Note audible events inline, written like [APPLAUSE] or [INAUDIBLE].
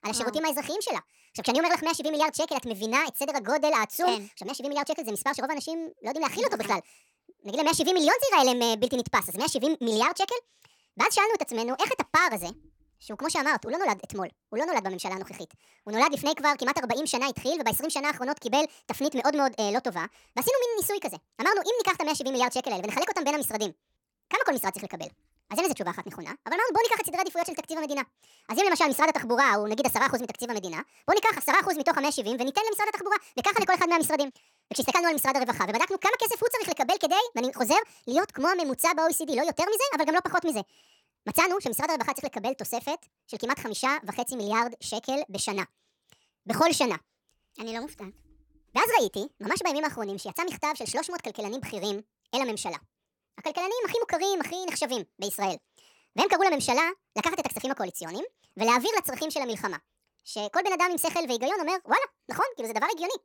על השירותים וואו. האזרחיים שלה. עכשיו, כשאני אומר לך 170 מיליארד שקל, את מבינה את סדר הגודל העצום. כן. עכשיו, 170 מיליארד שקל זה מספר שרוב האנשים לא יודעים להכיל [אז] אותו בכלל. [אז] נגיד, ל-170 מיליון זה יראה להם uh, בלתי נתפס, אז 170 מיליארד שקל? ואז שאלנו את עצמנו, איך את הפער הזה, שהוא כמו שאמרת, הוא לא נולד אתמול, הוא לא נולד בממשלה הנוכחית. הוא נולד לפני כבר כמעט 40 שנה התחיל, וב-20 שנה האחרונות קיבל תפנית מאוד מאוד euh, לא טובה, ועשינו מין ניסוי כזה. אמרנו, אם ניקח את ה-170 מיליארד שקל האלה ונחלק אותם בין המשרדים, כמה כל משרד צריך לקבל? אז אין לזה תשובה אחת נכונה, אבל אמרנו, בואו ניקח את סדרי העדיפויות של תקציב המדינה. אז אם למשל משרד התחבורה הוא נגיד 10% מתקציב המדינה, בואו ניקח 10% מתוך ה-170 וניתן למשרד התחבורה, וככה לכל אחד מהמשרדים. וכשהסתכלנו על משרד הרווחה ובדקנו כמה כסף הוא צריך לקבל כדי, ואני חוזר, להיות כמו הממוצע ב-OECD, לא יותר מזה, אבל גם לא פחות מזה, מצאנו שמשרד הרווחה צריך לקבל תוספת של כמעט חמישה וחצי מיליארד שקל בשנה. בכל שנה. אני לא מופתע. ואז ראיתי, ממש בימים האחרונים, שיצא מכתב של 300 כלכלנים בכירים אל הממשלה. הכלכלנים הכי מוכרים, הכי נחשבים בישראל. והם קראו לממשלה לקחת את הכספים הקואליציוניים ולהעביר לצרכים של המלחמה. שכל בן אדם עם שכל והיגיון אומר, וואלה, נכון, כאילו זה דבר הגיוני.